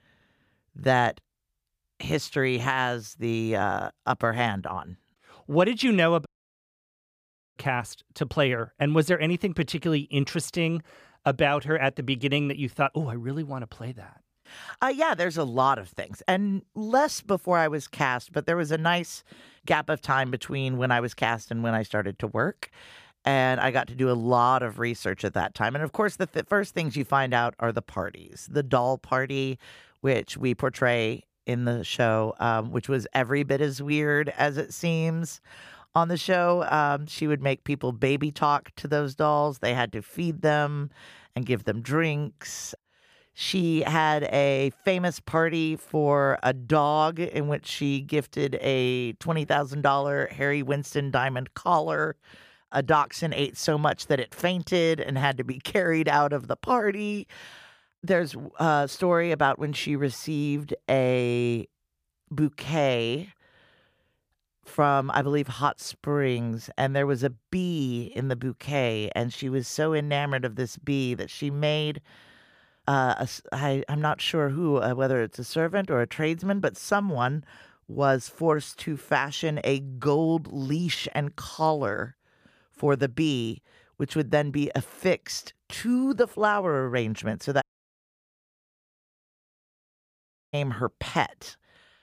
that history has the uh, upper hand on. what did you know about were cast to play her? and was there anything particularly interesting? About her at the beginning, that you thought, oh, I really want to play that? Uh, yeah, there's a lot of things, and less before I was cast, but there was a nice gap of time between when I was cast and when I started to work. And I got to do a lot of research at that time. And of course, the f- first things you find out are the parties, the doll party, which we portray in the show, um, which was every bit as weird as it seems. On the show, um, she would make people baby talk to those dolls. They had to feed them and give them drinks. She had a famous party for a dog in which she gifted a $20,000 Harry Winston diamond collar. A dachshund ate so much that it fainted and had to be carried out of the party. There's a story about when she received a bouquet. From, I believe, Hot Springs. And there was a bee in the bouquet. And she was so enamored of this bee that she made uh, a, I, I'm not sure who, uh, whether it's a servant or a tradesman, but someone was forced to fashion a gold leash and collar for the bee, which would then be affixed to the flower arrangement. So that became her pet.